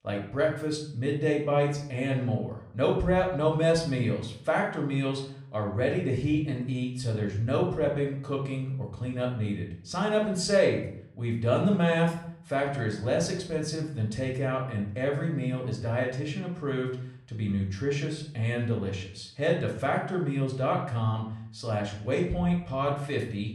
like breakfast, midday bites, and more. No prep, no mess meals. Factor meals. Are ready to heat and eat, so there's no prepping, cooking, or cleanup needed. Sign up and save. We've done the math. Factor is less expensive than takeout, and every meal is dietitian approved to be nutritious and delicious. Head to FactorMeals.com/waypointpod50